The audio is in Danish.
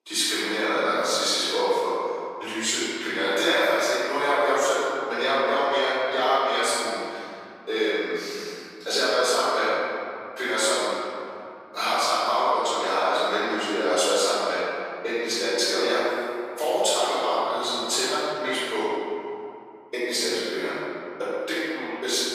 diskriminerende eller racistisk over for lyse kvinder det er jeg faktisk ikke nu er jeg, jeg er jo selv men jeg er, jeg er jo mere jeg er mere sådan øhm, altså jeg har været sammen med kvinder som har samme baggrund, som jeg har, altså mellemøslig er også været sammen med etnisk danske, og jeg foretrækker bare, altså sådan tænder mest på etnisk danske kvinder, og det mm. hvis,